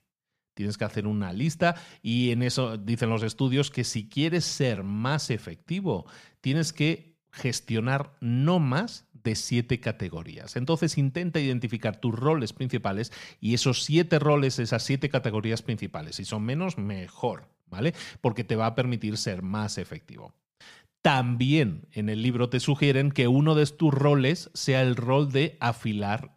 Tienes que hacer una lista, y en eso dicen los estudios que si quieres ser más efectivo, tienes que gestionar no más de siete categorías. Entonces, intenta identificar tus roles principales y esos siete roles, esas siete categorías principales. Si son menos, mejor, ¿vale? Porque te va a permitir ser más efectivo. También en el libro te sugieren que uno de tus roles sea el rol de afilar